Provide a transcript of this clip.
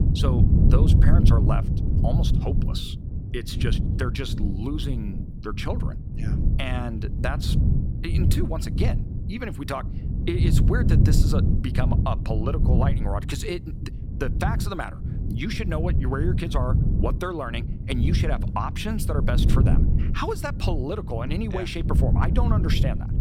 So those parents are left almost hopeless. It's just they're just losing their children. Yeah. And that's and two once again, even if we talk, it's weird that this has become a political lightning rod because it the facts of the matter, you should know what you, where your kids are, what they're learning, and you should have options that are best for them. How is that political in any yeah. way, shape, or form? I don't understand that.